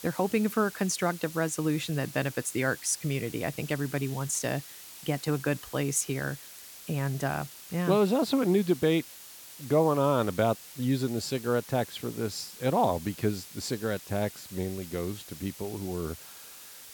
they're hoping for a constructive resolution that benefits the arts community. I think everybody wants to get to a good place here. And uh, yeah. Well there's also a new debate. Going on about using the cigarette tax for this at all because the cigarette tax mainly goes to people who are